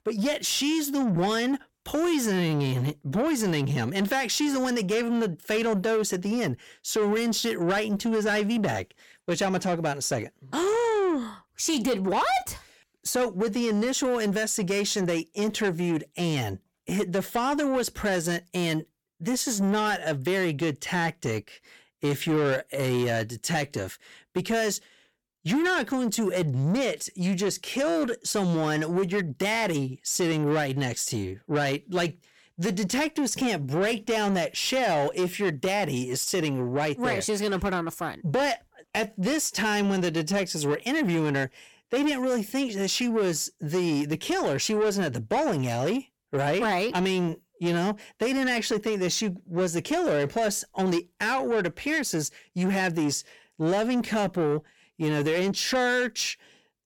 But yet, she's the one poisoning poisoning him. In fact, she's the one that gave him the fatal dose at the end. Syringed it right into his IV bag, which I'm gonna talk about in a second. Oh, she did what? So with the initial investigation they interviewed Anne. The father was present and this is not a very good tactic if you're a, a detective because you're not going to admit you just killed someone with your daddy sitting right next to you, right? Like the detectives can't break down that shell if your daddy is sitting right there. Right, she's going to put on a front. But at this time when the detectives were interviewing her they didn't really think that she was the the killer. She wasn't at the bowling alley, right? Right. I mean, you know, they didn't actually think that she was the killer. And plus, on the outward appearances, you have these loving couple, you know, they're in church,